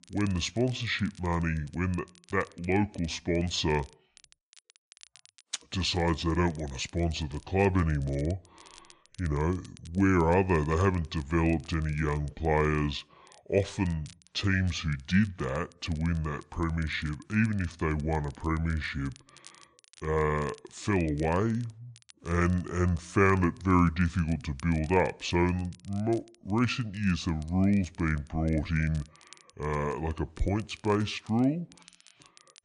when the sponsorship money when that, that local sponsor decides they don't want to sponsor the club anymore you know where are they they haven't developed any young players often teams who did that to win that premiership even if they won a premiership uh, fell away and, and found it very difficult to build up so in recent years a rule's been brought in uh, like a points based rule